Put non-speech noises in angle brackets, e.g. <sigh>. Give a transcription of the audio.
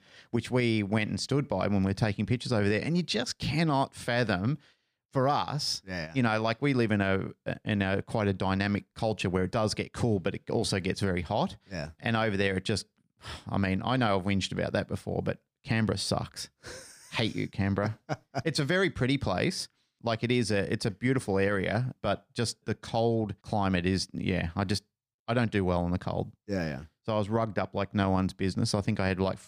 which we went and stood by when we were taking pictures over there. And you just cannot fathom for us, yeah. you know, like we live in a in a quite a dynamic culture where it does get cool, but it also gets very hot. Yeah. And over there, it just, I mean, I know I've whinged about that before, but Canberra sucks. <laughs> Hate you, Canberra. <laughs> it's a very pretty place. Like it is a, it's a beautiful area, but just the cold climate is. Yeah, I just I don't do well in the cold. Yeah, yeah. So I was rugged up like no one's business. I think I had like